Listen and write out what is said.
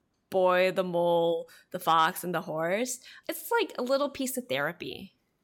Boy, the mole, the fox, and the horse—it's like a little piece of therapy